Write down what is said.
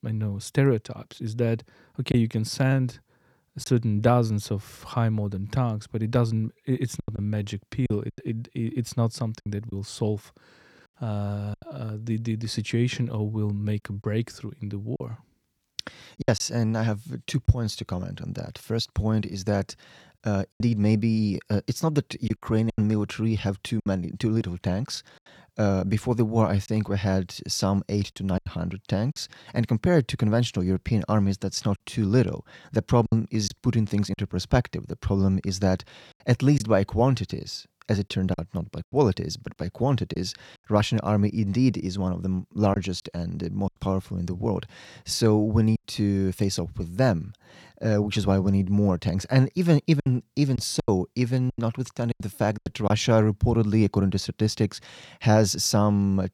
I know, stereotypes is that okay, you can send certain dozens of high modern tanks, but it doesn't. It's not a magic pill. It, it, it's not something that will solve uh, uh, the, the, the situation or will make a breakthrough in the war. Yes, and I have two points to comment on that. First point is that uh, indeed maybe uh, it's not that Ukrainian military have too many too little tanks. Uh, before the war, I think we had some eight to nine hundred tanks. and compared to conventional European armies, that's not too little. The problem is putting things into perspective. The problem is that at least by quantities, as it turned out, not by qualities but by quantities, Russian army indeed is one of the largest and most powerful in the world. So we need to face off with them, uh, which is why we need more tanks. And even even even so, even notwithstanding the fact that Russia reportedly, according to statistics, has some